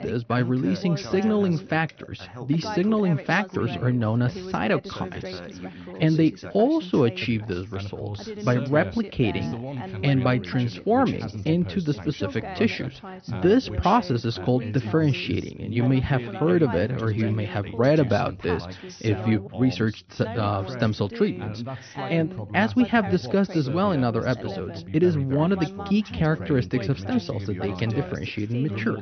this by releasing signaling factors. These signaling factors are known as cytokines. And they also achieve this result by replicating. And by transforming into the specific tissues. This process is called differentiating, and you may have heard of it or you may have read about this if you've researched uh, stem cell treatments. And as we have discussed as well in other episodes, it is one of the key characteristics of stem cells that they can differentiate and mature.